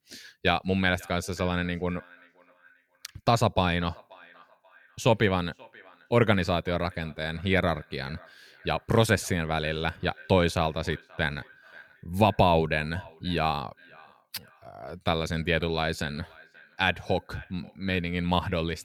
Ja mun mielestä se sellainen niin kuin, tasapaino sopivan organisaatiorakenteen hierarkian, ja prosessien välillä ja toisaalta sitten vapauden ja tällaisen tietynlaisen ad-hoc-meiningin